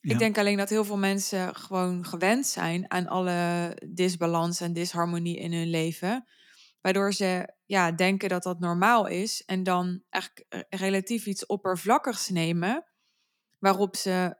Ja. Ik denk alleen dat heel veel mensen gewoon gewend zijn aan alle disbalans en disharmonie in hun leven, waardoor ze ja, denken dat dat normaal is en dan echt relatief iets oppervlakkigs nemen, waarop ze